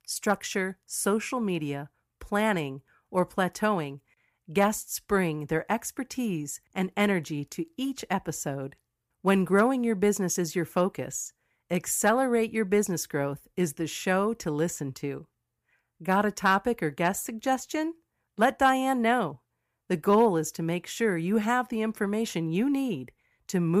structure, social media, planning, or plateauing, guests bring their expertise and energy to each episode. When growing your business is your focus, accelerate your business growth is the show to listen to. Got a topic or guest suggestion? Let Diane know. The goal is to make sure you have the information you need to